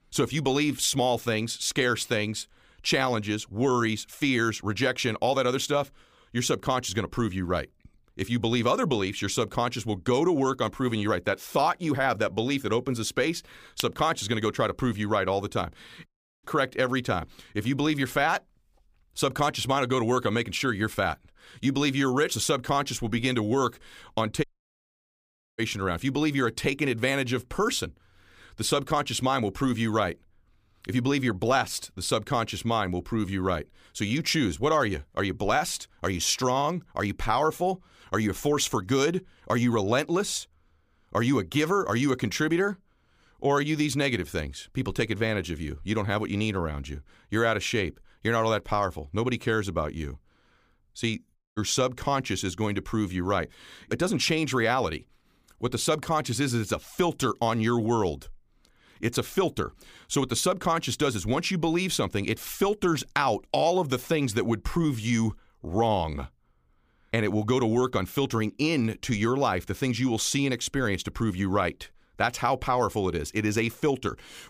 So if you believe small things, scarce things, Challenges, worries, fears, rejection, all that other stuff, your subconscious is going to prove you right. If you believe other beliefs, your subconscious will go to work on proving you right. That thought you have, that belief that opens a space, subconscious is going to go try to prove you right all the time. correct every time. If you believe you're fat, subconscious mind will go to work on making sure you're fat. You believe you're rich, the subconscious will begin to work on taking situation around. If you believe you're a taken advantage of person, the subconscious mind will prove you right. If you believe you're blessed, the subconscious mind will prove you right. So you choose. What are you? Are you blessed? Are you strong? Are you powerful? Are you a force for good? Are you relentless? Are you a giver? Are you a contributor? Or are you these negative things? People take advantage of you. You don't have what you need around you. You're out of shape. You're not all that powerful. Nobody cares about you. See, your subconscious is going to prove you right. It doesn't change reality. What the subconscious is is it's a filter on your world. It's a filter. So, what the subconscious does is, once you believe something, it filters out all of the things that would prove you wrong. And it will go to work on filtering into your life the things you will see and experience to prove you right. That's how powerful it is. It is a filter.